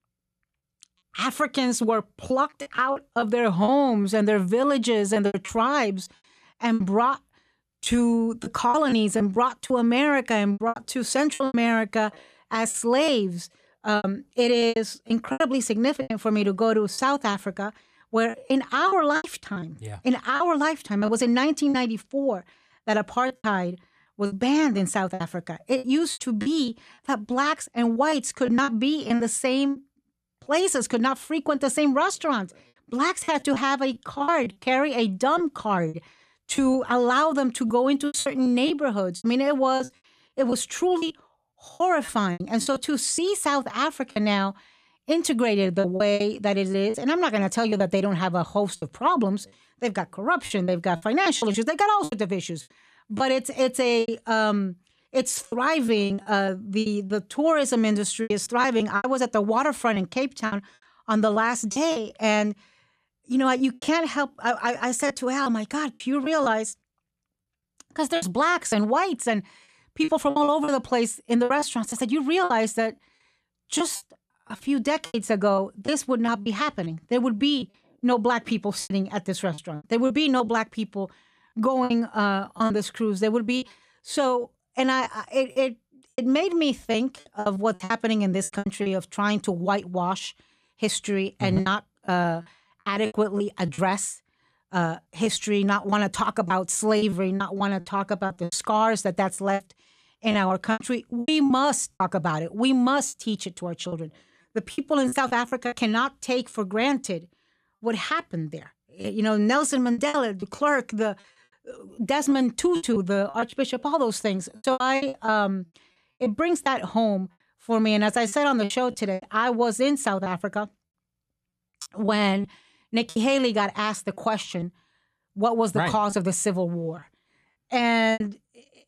Africans were plucked out of their homes and their villages and their tribes and brought to the colonies and brought to America and brought to Central America as slaves. Um, it is incredibly significant for me to go to South Africa. Where in our lifetime yeah. in our lifetime, it was in nineteen ninety-four that apartheid was banned in South Africa. It used to be that blacks and whites could not be in the same places, could not frequent the same restaurants. Blacks had to have a card, carry a dumb card to allow them to go into certain neighborhoods. I mean it was it was truly horrifying. And so to see South Africa now. Integrated the way that it is, and I'm not going to tell you that they don't have a host of problems. They've got corruption. They've got financial issues. They've got all sorts of issues, but it's it's a um, it's thriving. Uh, the the tourism industry is thriving. I was at the waterfront in Cape Town on the last day, and you know you can't help. I I said to Al, oh my God, do you realize? Because there's blacks and whites and people from all over the place in the restaurants. I said, you realize that just a few decades ago, this would not be happening. There would be no black people sitting at this restaurant. There would be no black people going uh, on this cruise. There would be so, and I, I it, it made me think of what's happening in this country of trying to whitewash history mm-hmm. and not uh, adequately address uh, history, not want to talk about slavery, not want to talk about the scars that that's left in our country. We must talk about it, we must teach it to our children. The people in South Africa cannot take for granted what happened there. You know, Nelson Mandela, the clerk, the Desmond Tutu, the archbishop, all those things. So I, um, it brings that home for me. And as I said on the show today, I was in South Africa when Nikki Haley got asked the question what was the right. cause of the Civil War? And